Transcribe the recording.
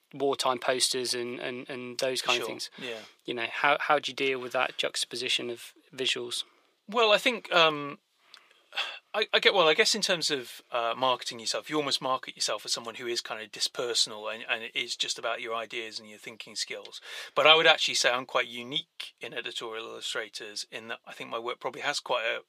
wartime posters and, and, and those kind sure. of things yeah you know how, how do you deal with that juxtaposition of visuals well i think um, I, I get well i guess in terms of uh, marketing yourself you almost market yourself as someone who is kind of dispersonal and, and it's just about your ideas and your thinking skills but i would actually say i'm quite unique in editorial illustrators in that i think my work probably has quite a,